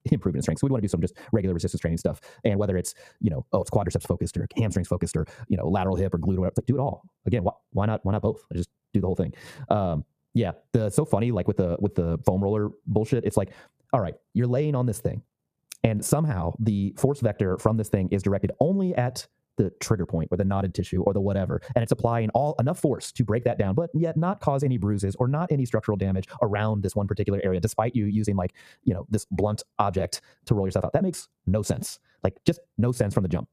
improvement in strength. So we'd want to do some just regular resistance training stuff. And whether it's, you know, oh, it's quadriceps focused or hamstrings focused or you know, lateral hip or glute or whatever. It's like do it all again. Why why not why not both? I just do the whole thing. Um, yeah. The so funny, like with the with the foam roller bullshit, it's like, all right, you're laying on this thing. And somehow the force vector from this thing is directed only at the trigger point or the knotted tissue or the whatever. And it's applying all enough force to break that down, but yet not cause any bruises or not any structural damage around this one particular area, despite you using like, you know, this blunt object to roll yourself out. That makes no sense. Like, just no sense from the jump.